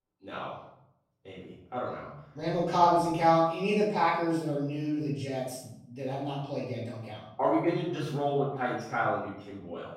no. Maybe I don't know. Randall Cobb doesn't count. Any of the Packers that are new to the Jets that have not played yet don't count. Are we gonna just roll with Titans Kyle and do Tim Boyle?